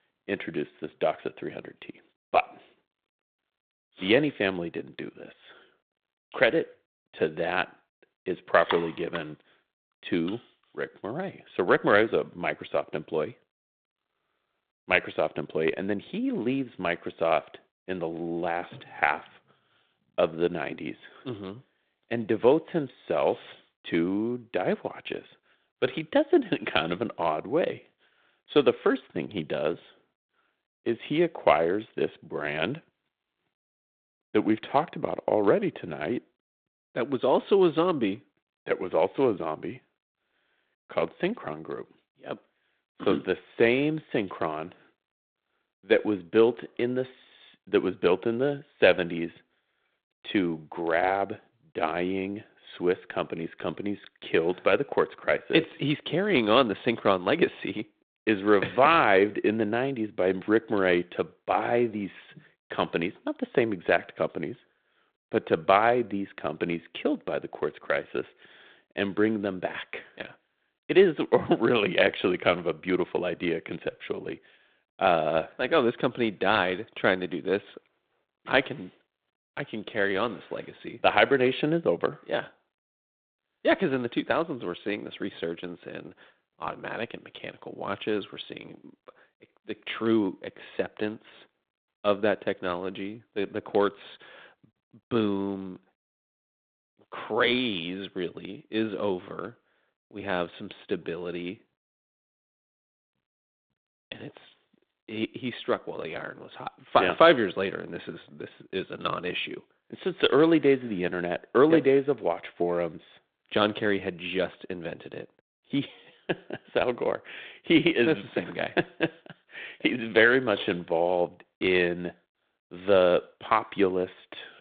introduced this Doxa 300T. But the Yenny family didn't do this. Credit to that is properly given to Rick Murray. So, Rick Murray was a Microsoft employee, Microsoft employee. And then he leaves Microsoft in the last half of. Of the '90s, mm-hmm. and devotes himself to dive watches, but he does it in kind of an odd way. So the first thing he does is he acquires this brand that we've talked about already tonight. That was also a zombie. That was also a zombie called Synchron Group. Yep. So mm-hmm. the same Synchron that was built in the that was built in the '70s. To grab dying Swiss companies, companies killed by the quartz crisis. It's He's carrying on the Synchron legacy. Is revived in the 90s by Rick Murray to buy these companies. Not the same exact companies, but to buy these companies killed by the quartz crisis and bring them back. Yeah, It is really actually kind of a beautiful idea conceptually. Uh, like, oh, this company died trying to do this. I can... I can carry on this legacy. The hibernation is over. Yeah, yeah. Because in the two thousands, we're seeing this resurgence in automatic and mechanical watches. We're seeing the true acceptance of that technology. The, the quartz boom craze really is over. We have some stability, and it's. He struck while well, the iron was hot. Five, yeah. five years later, and this is this is a non-issue. Since so the early days of the internet, early yep. days of watch forums. John Kerry had just invented it. He, Sal Gore, he is That's the same guy. he's very much involved in the populist